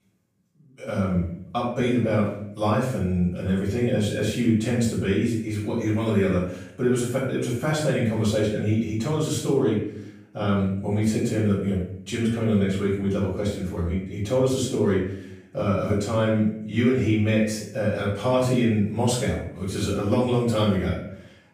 um, upbeat about life and, and everything, as as Hugh tends to be. He's, he's, he's one or the other, but it was a fa- it was a fascinating conversation, and he he told us a story um, when we said to him that you know Jim's coming on next week, and we'd love a question for him. he, he told us a story. Uh, of a time you and he met uh, at a party in Moscow, which is a long, long time ago,